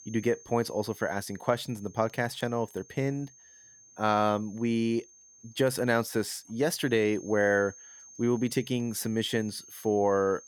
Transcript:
you do get points also for asking questions in the podcast channel if they're pinned. Um, we just announced this yesterday, where we will be taking submissions for